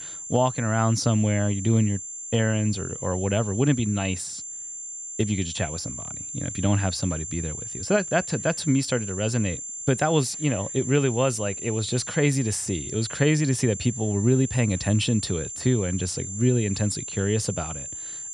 walking around somewhere, you're doing your errands or or whatever wouldn't it be nice. If you could just chat with somebody, you know, if you don't have somebody be there with you, so that that to, that to me started to resonate. But that was, you know, it really was like it was just crazy to see. It was crazy to see that people were really paying attention to it too, and just like really intensely curious about it,